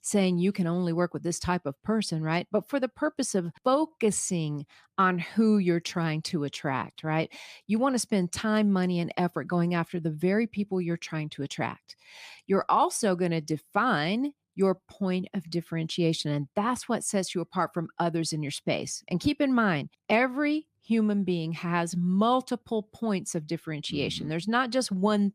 saying you can only work with this type of person, right? But for the purpose of focusing on who you're trying to attract, right? You want to spend time, money, and effort going after the very people you're trying to attract. You're also going to define your point of differentiation. And that's what sets you apart from others in your space. And keep in mind, every human being has multiple points of differentiation. Mm-hmm. There's not just one